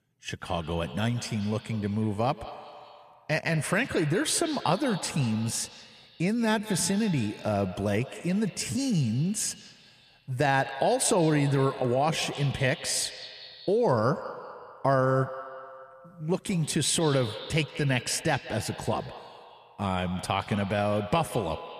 Chicago at 19 looking to move up. And, and frankly, there's some other teams in that vicinity, uh, Blake, in the teens. That also are either awash in picks or are looking to sort of take the next step as a club. I'm talking about Buffalo